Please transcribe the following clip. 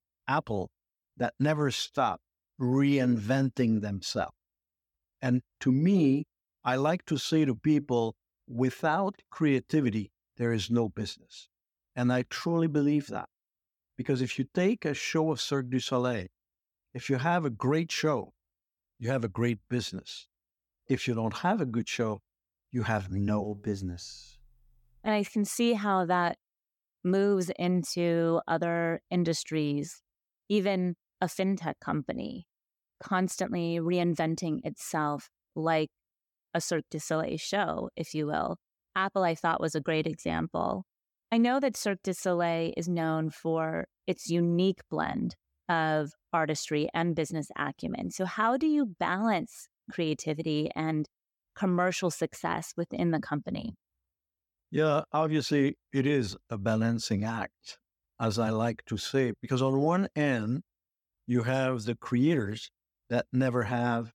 Apple that never stopped reinventing themselves. And to me, I like to say to people without creativity, there is no business. And I truly believe that. Because if you take a show of Cirque du Soleil, if you have a great show, you have a great business. If you don't have a good show, you have no business. And I can see how that moves into other industries, even a fintech company constantly reinventing itself like a Cirque du Soleil show, if you will. Apple, I thought, was a great example. I know that Cirque du Soleil is known for its unique blend of artistry and business acumen. So, how do you balance creativity and commercial success within the company? Yeah, obviously, it is a balancing act, as I like to say, because on one end, you have the creators that never have